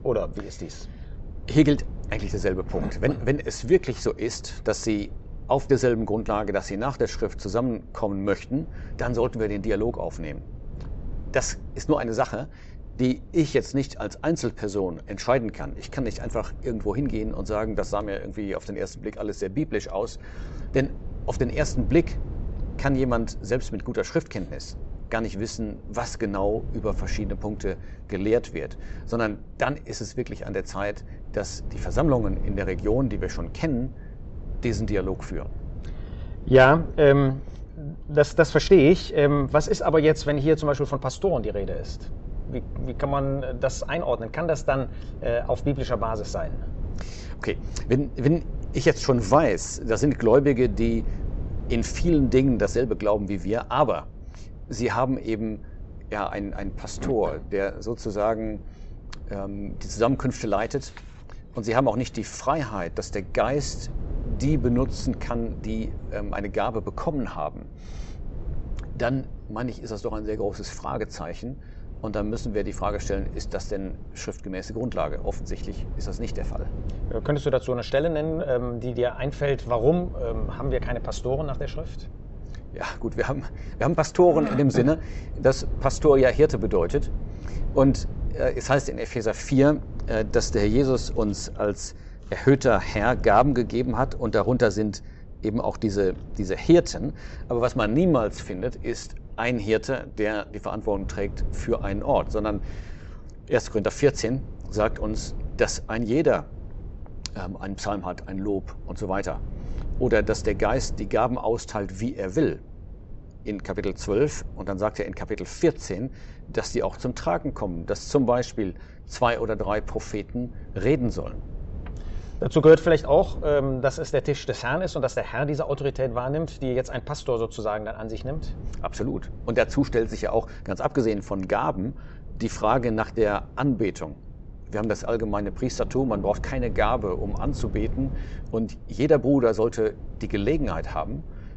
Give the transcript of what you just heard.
Oder wie ist dies? Hier gilt eigentlich derselbe Punkt. Wenn, wenn es wirklich so ist, dass sie auf derselben Grundlage, dass sie nach der Schrift zusammenkommen möchten, dann sollten wir den Dialog aufnehmen. Das ist nur eine Sache, die ich jetzt nicht als Einzelperson entscheiden kann. Ich kann nicht einfach irgendwo hingehen und sagen, das sah mir irgendwie auf den ersten Blick alles sehr biblisch aus. Denn auf den ersten Blick kann jemand, selbst mit guter Schriftkenntnis, gar nicht wissen, was genau über verschiedene Punkte gelehrt wird. Sondern dann ist es wirklich an der Zeit, dass die Versammlungen in der Region, die wir schon kennen, diesen dialog führen. ja, ähm, das, das verstehe ich. Ähm, was ist aber jetzt, wenn hier zum beispiel von pastoren die rede ist? wie, wie kann man das einordnen? kann das dann äh, auf biblischer basis sein? okay. wenn, wenn ich jetzt schon weiß, da sind gläubige, die in vielen dingen dasselbe glauben wie wir, aber sie haben eben ja einen, einen pastor, der sozusagen ähm, die zusammenkünfte leitet, und sie haben auch nicht die freiheit, dass der geist, die benutzen kann, die ähm, eine Gabe bekommen haben, dann, meine ich, ist das doch ein sehr großes Fragezeichen. Und dann müssen wir die Frage stellen, ist das denn schriftgemäße Grundlage? Offensichtlich ist das nicht der Fall. Könntest du dazu eine Stelle nennen, ähm, die dir einfällt, warum ähm, haben wir keine Pastoren nach der Schrift? Ja gut, wir haben, wir haben Pastoren in dem Sinne, dass Pastor ja Hirte bedeutet. Und äh, es heißt in Epheser 4, äh, dass der Herr Jesus uns als erhöhter Herr Gaben gegeben hat und darunter sind eben auch diese, diese Hirten. Aber was man niemals findet, ist ein Hirte, der die Verantwortung trägt für einen Ort, sondern 1. Korinther 14 sagt uns, dass ein jeder ähm, einen Psalm hat, ein Lob und so weiter. Oder dass der Geist die Gaben austeilt, wie er will, in Kapitel 12. Und dann sagt er in Kapitel 14, dass sie auch zum Tragen kommen, dass zum Beispiel zwei oder drei Propheten reden sollen. Dazu gehört vielleicht auch, dass es der Tisch des Herrn ist und dass der Herr diese Autorität wahrnimmt, die jetzt ein Pastor sozusagen dann an sich nimmt? Absolut. Und dazu stellt sich ja auch, ganz abgesehen von Gaben, die Frage nach der Anbetung. Wir haben das allgemeine Priestertum, man braucht keine Gabe, um anzubeten. Und jeder Bruder sollte die Gelegenheit haben,